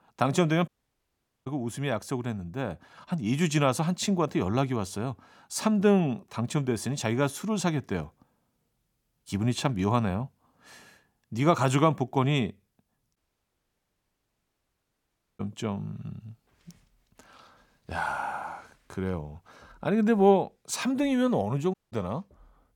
당첨되면 반띵하자라고 웃음이 약속을 했는데 한 2주 지나서 한 친구한테 연락이 왔어요 3등 당첨됐으니 자기가 술을 사겠대요 기분이 참 묘하네요 네가 가져간 복권이 야 그래요. 아니 근데 뭐3 등이면 어느 정도 되나?